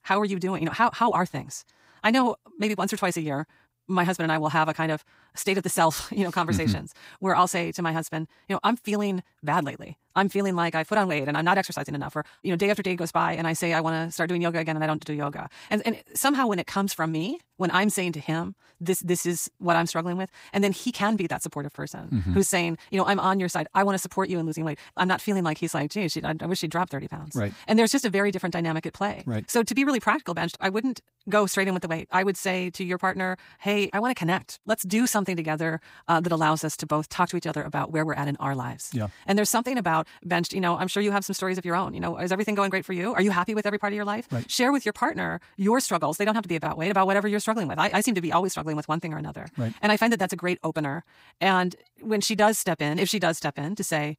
how are you doing? You know, how how are things? I know maybe once or twice a year my husband and i will have a kind of state of the self you know conversations mm-hmm. where i'll say to my husband you know i'm feeling bad lately i'm feeling like i put on weight and i'm not exercising enough or you know day after day goes by and i say i want to start doing yoga again and i don't do yoga and, and somehow when it comes from me when i'm saying to him this this is what I'm struggling with, and then he can be that supportive person mm-hmm. who's saying, you know, I'm on your side. I want to support you in losing weight. I'm not feeling like he's like, gee, I, I wish she'd drop thirty pounds, right? And there's just a very different dynamic at play, right? So to be really practical, Benj, I wouldn't. Go straight in with the weight. I would say to your partner, "Hey, I want to connect. Let's do something together uh, that allows us to both talk to each other about where we're at in our lives." Yeah. And there's something about bench. You know, I'm sure you have some stories of your own. You know, is everything going great for you? Are you happy with every part of your life? Right. Share with your partner your struggles. They don't have to be about weight, about whatever you're struggling with. I I seem to be always struggling with one thing or another. Right. And I find that that's a great opener and when she does step in if she does step in to say